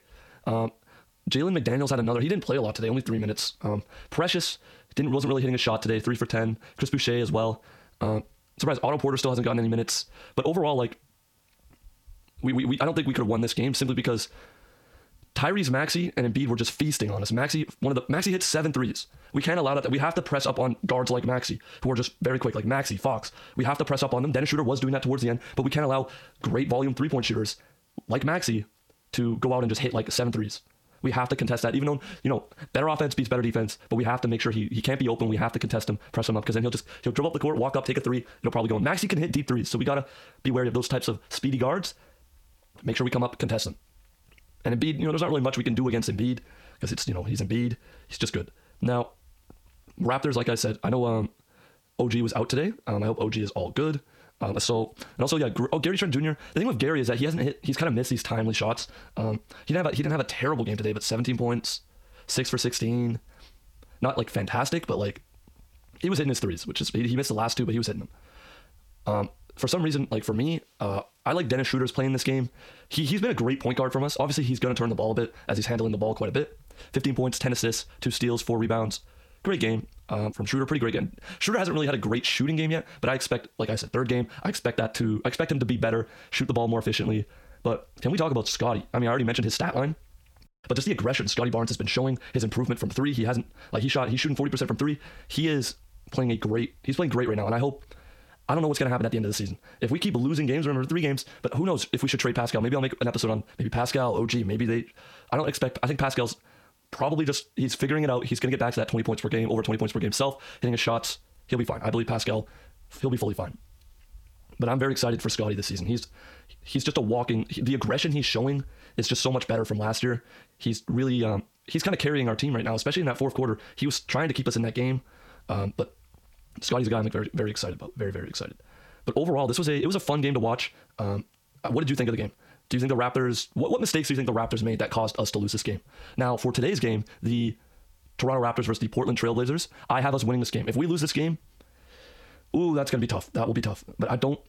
Jalen McDaniels had another. He didn't play a lot today, only three minutes. Um Precious. Didn't wasn't really hitting a shot today. Three for ten. Chris Boucher as well. Um Surprise! Otto Porter still hasn't gotten any minutes, but overall, like we, we we I don't think we could have won this game simply because Tyrese Maxi and Embiid were just feasting on us. Maxi, one of the Maxi hit seven threes. We can't allow that. We have to press up on guards like Maxi, who are just very quick, like Maxi Fox. We have to press up on them. Dennis Schroeder was doing that towards the end, but we can't allow. Great volume three-point shooters like Maxie to go out and just hit like seven threes. We have to contest that. Even though you know, better offense beats better defense. But we have to make sure he, he can't be open. We have to contest him, press him up, because then he'll just he'll dribble up the court, walk up, take a three, it'll probably go in. Maxie can hit deep threes, so we gotta be wary of those types of speedy guards. Make sure we come up, contest them. And Embiid, you know, there's not really much we can do against Embiid, because it's, you know, he's Embiid, he's just good. Now, Raptors, like I said, I know um, OG was out today. Um, I hope OG is all good. Assault, um, so, and also, yeah, oh, Gary Trent Jr. The thing with Gary is that he hasn't hit; he's kind of missed these timely shots. Um, he didn't have a he didn't have a terrible game today, but 17 points. Six for 16. Not like fantastic, but like he was hitting his threes, which is he, he missed the last two, but he was hitting them. Um, for some reason, like for me, uh, I like Dennis Schroeder's playing this game. He, he's been a great point guard from us. Obviously, he's going to turn the ball a bit as he's handling the ball quite a bit. 15 points, 10 assists, two steals, four rebounds. Great game. Um, from Schroeder. Pretty great game. Schroeder hasn't really had a great shooting game yet, but I expect, like I said, third game, I expect that to, I expect him to be better, shoot the ball more efficiently. But can we talk about Scotty? I mean, I already mentioned his stat line, but just the aggression, Scotty Barnes has been showing his improvement from three. He hasn't, like, he shot, he's shooting 40% from three. He is playing a great, he's playing great right now, and I hope. I don't know what's going to happen at the end of the season. If we keep losing games, remember, three games, but who knows if we should trade Pascal. Maybe I'll make an episode on maybe Pascal, OG. Maybe they. I don't expect. I think Pascal's probably just. He's figuring it out. He's going to get back to that 20 points per game, over 20 points per game, self hitting his shots. He'll be fine. I believe Pascal, he'll be fully fine. But I'm very excited for Scotty this season. He's he's just a walking he, the aggression he's showing is just so much better from last year he's really um, he's kind of carrying our team right now especially in that fourth quarter he was trying to keep us in that game um, but scotty's a guy i'm like very very excited about very very excited but overall this was a it was a fun game to watch um, what did you think of the game do you think the Raptors, what, what mistakes do you think the Raptors made that caused us to lose this game? Now, for today's game, the Toronto Raptors versus the Portland Trail Blazers, I have us winning this game. If we lose this game, ooh, that's going to be tough. That will be tough. But I don't,